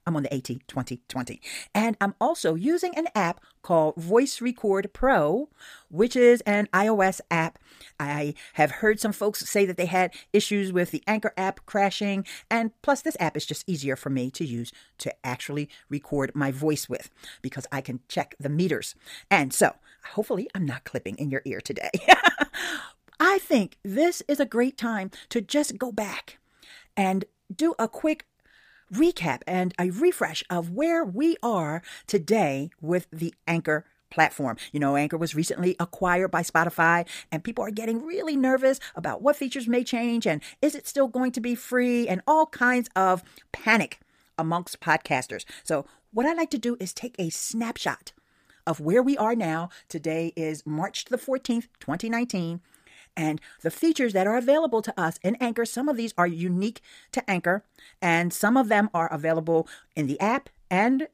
I'm on the AT2020, and I'm also using an app. Called Voice Record Pro, which is an iOS app. I have heard some folks say that they had issues with the Anchor app crashing, and plus, this app is just easier for me to use to actually record my voice with because I can check the meters. And so, hopefully, I'm not clipping in your ear today. I think this is a great time to just go back and do a quick recap and a refresh of where we are today with the anchor. Platform, you know, Anchor was recently acquired by Spotify, and people are getting really nervous about what features may change and is it still going to be free, and all kinds of panic amongst podcasters. So, what I like to do is take a snapshot of where we are now. Today is March the 14th, 2019 and the features that are available to us in anchor some of these are unique to anchor and some of them are available in the app and